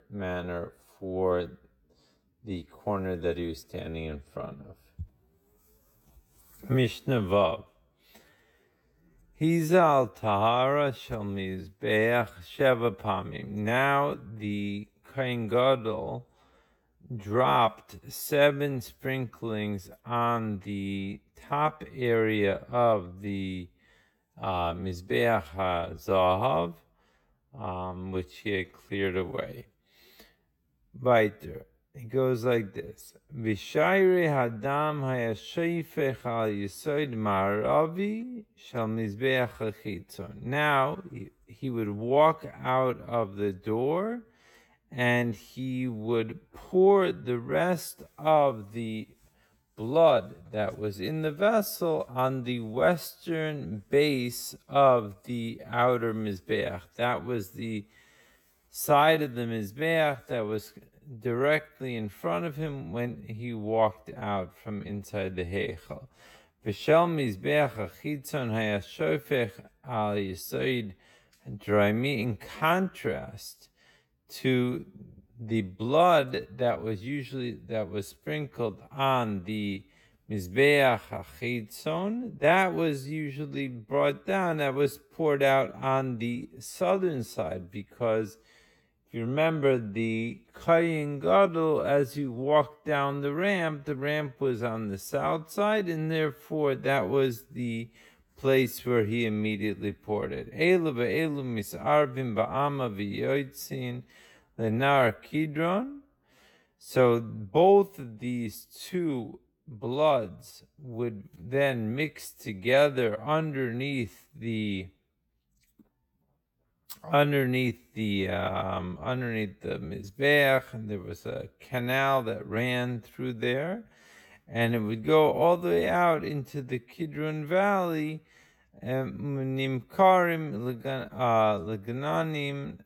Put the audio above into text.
manner for the corner that he was standing in front of Mishnevav, al tahara sheva pamim. now the kain gadol dropped seven sprinklings on the top area of the mizbeach uh, zahav which he had cleared away viter it goes like this hadam al maravi ha now he would walk out of the door and he would pour the rest of the Blood that was in the vessel on the western base of the outer Mizbeach. That was the side of the Mizbeach that was directly in front of him when he walked out from inside the Hegel. In contrast to the blood that was usually that was sprinkled on the Mizbeach Achidzon, that was usually brought down, that was poured out on the southern side because. You remember the Kayin gadol as he walked down the ramp. The ramp was on the south side, and therefore that was the place where he immediately poured it. So both of these two bloods would then mix together underneath the underneath the um, underneath the mizbeach, and there was a canal that ran through there, and it would go all the way out into the Kidron Valley,